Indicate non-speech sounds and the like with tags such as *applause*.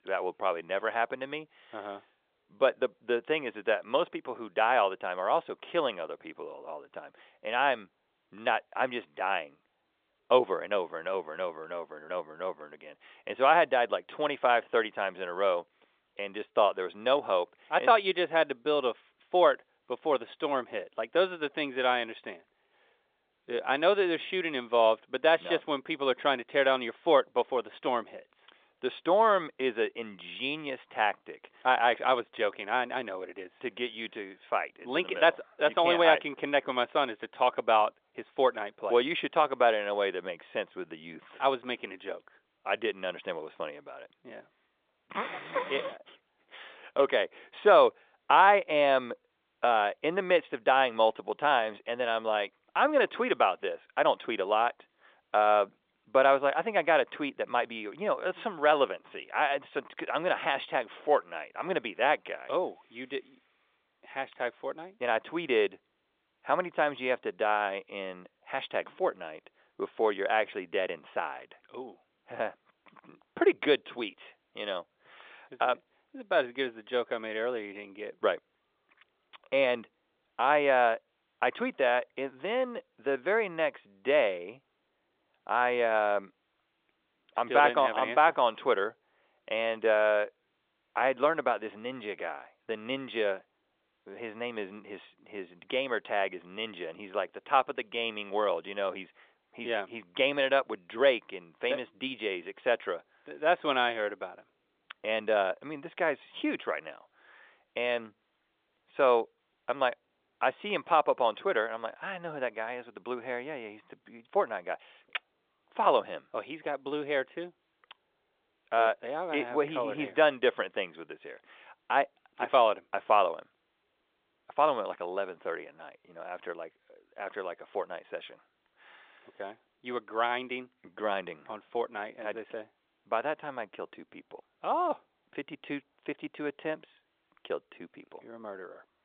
that will probably never happen to me uh-huh. but the the thing is is that most people who die all the time are also killing other people all, all the time. and I'm not I'm just dying over and over and over and over and over and over and over and, over and, over and again. And so I had died like twenty five thirty times in a row and just thought there was no hope. I and, thought you just had to build a fort before the storm hit. like those are the things that I understand. I know that there's shooting involved, but that's no. just when people are trying to tear down your fort before the storm hits. The storm is an ingenious tactic. I, I I was joking. I I know what it is to get you to fight. In Link, the that's that's you the only way hide. I can connect with my son is to talk about his Fortnite play. Well, you should talk about it in a way that makes sense with the youth. I was making a joke. I didn't understand what was funny about it. Yeah. *laughs* it, okay, so I am uh, in the midst of dying multiple times, and then I'm like. I'm going to tweet about this. I don't tweet a lot, uh, but I was like, I think I got a tweet that might be, you know, some relevancy. I, so t- I'm going to hashtag Fortnite. I'm going to be that guy. Oh, you did hashtag Fortnite? And I tweeted, how many times do you have to die in hashtag Fortnite before you're actually dead inside? Oh. *laughs* Pretty good tweet, you know. This uh, about as good as the joke I made earlier you didn't get. Right. And I, uh, I tweet that and then the very next day I um, I'm back on I'm answer. back on Twitter and uh, I had learned about this ninja guy the ninja his name is his his gamer tag is ninja and he's like the top of the gaming world you know he's he's yeah. he's gaming it up with Drake and famous that, DJs et cetera. that's when I heard about him and uh I mean this guy's huge right now and so I'm like I see him pop up on Twitter and I'm like, "I know who that guy is with the blue hair. Yeah, yeah, he's the Fortnite guy." Follow him. Oh, he's got blue hair too? Uh they all it, have well, he here? he's done different things with this hair. I I followed f- him. I follow him. I follow him at like 11:30 at night, you know, after like after like a Fortnite session. Okay. You were grinding? Grinding on Fortnite, as I'd, they say. By that time I would killed two people. Oh, 52, 52 attempts, killed two people. You're a murderer.